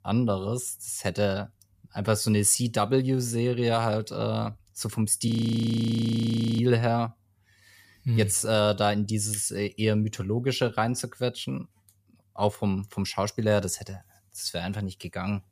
anderes. Das hätte einfach so eine CW-Serie halt äh, so vom Stil her, hm. jetzt äh, da in dieses eher mythologische reinzuquetschen, auch vom, vom Schauspieler her, das hätte das wäre einfach nicht gegangen.